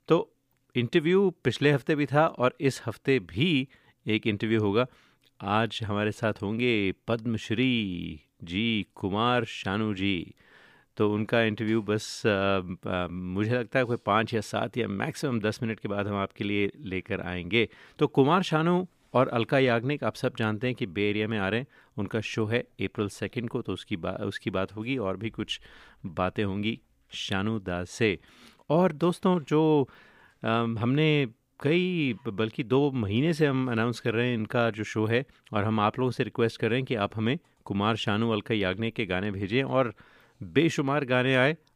तो इंटरव्यू पिछले हफ्ते भी था और इस हफ्ते भी एक इंटरव्यू होगा आज हमारे साथ होंगे पद्मश्री जी कुमार शानू जी तो उनका इंटरव्यू बस मुझे लगता है कोई पाँच या सात या मैक्सिमम दस मिनट के बाद हम आपके लिए लेकर आएंगे तो कुमार शानू और अलका याग्निक आप सब जानते हैं कि बे एरिया में आ रहे हैं उनका शो है अप्रैल सेकेंड को तो उसकी बा उसकी बात होगी और भी कुछ बातें होंगी शानू दास से और दोस्तों जो हमने कई बल्कि दो महीने से हम अनाउंस कर रहे हैं इनका जो शो है और हम आप लोगों से रिक्वेस्ट कर रहे हैं कि आप हमें कुमार शानू अलका याग्निक के गाने भेजें और बेशुमार गाने आए